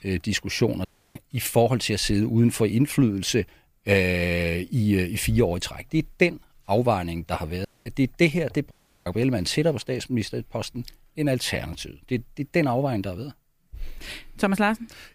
diskussioner i forhold til at sidde uden for indflydelse øh, i, i fire år i træk. Det er den afvejning, der har været, at det, er det her, det bringer Jacob Ellemann tættere på statsministerposten en alternativ. Det, det er den afvejning, der har været. Thomas